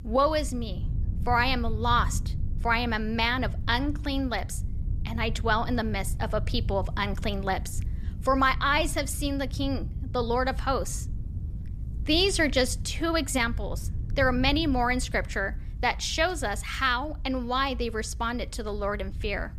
"Woe is me, for I am lost, for I am a man of unclean lips, and I dwell in the midst of a people of unclean lips, for my eyes have seen the King, the Lord of hosts." These are just two examples. There are many more in scripture that shows us how and why they responded to the Lord in fear.